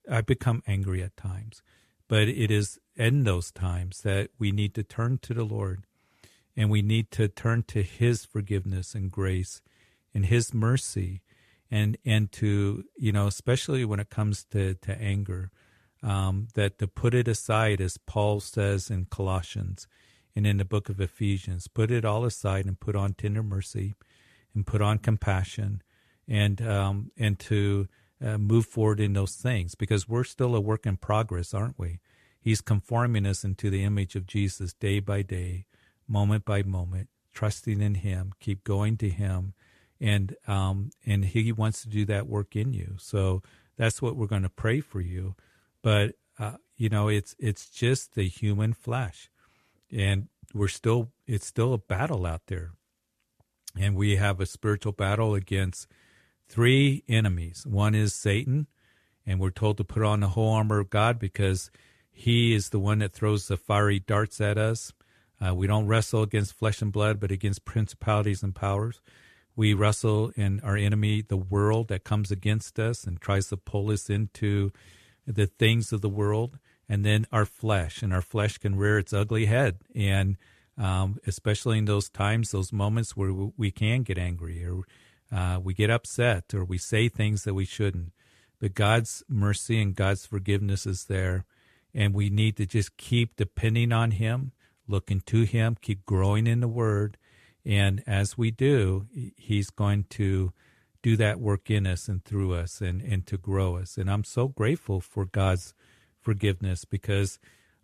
i become angry at times but it is in those times that we need to turn to the lord and we need to turn to his forgiveness and grace and his mercy and and to you know especially when it comes to to anger um, that to put it aside, as Paul says in Colossians, and in the book of Ephesians, put it all aside and put on tender mercy, and put on compassion, and um, and to uh, move forward in those things, because we're still a work in progress, aren't we? He's conforming us into the image of Jesus day by day, moment by moment. Trusting in Him, keep going to Him, and um, and He wants to do that work in you. So that's what we're going to pray for you. But uh, you know it's it's just the human flesh, and we're still it's still a battle out there, and we have a spiritual battle against three enemies. One is Satan, and we're told to put on the whole armor of God because he is the one that throws the fiery darts at us. Uh, we don't wrestle against flesh and blood, but against principalities and powers. We wrestle in our enemy, the world that comes against us and tries to pull us into. The things of the world, and then our flesh, and our flesh can rear its ugly head. And um, especially in those times, those moments where we can get angry or uh, we get upset or we say things that we shouldn't. But God's mercy and God's forgiveness is there, and we need to just keep depending on Him, looking to Him, keep growing in the Word. And as we do, He's going to that work in us and through us and and to grow us and I'm so grateful for God's forgiveness because